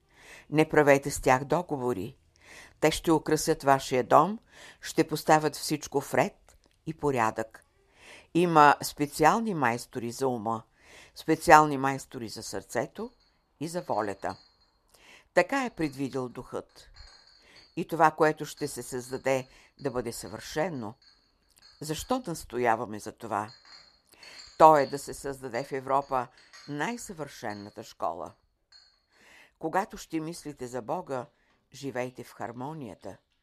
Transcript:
Не правете с тях договори. Те ще украсят вашия дом, ще поставят всичко в ред и порядък. Има специални майстори за ума, специални майстори за сърцето и за волята. Така е предвидел духът. И това, което ще се създаде да бъде съвършено, защо да настояваме за това? То е да се създаде в Европа най-съвършенната школа. Когато ще мислите за Бога, живейте в хармонията.